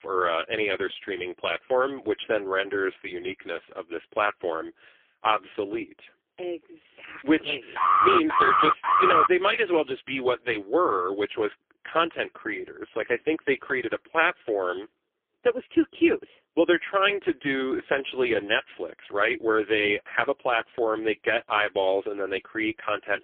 or uh, any other streaming platform which then renders the uniqueness of this platform obsolete exactly which means they're just you know they might as well just be what they were which was content creators like i think they created a platform that was too cute. Well, they're trying to do essentially a Netflix, right? Where they have a platform, they get eyeballs, and then they create content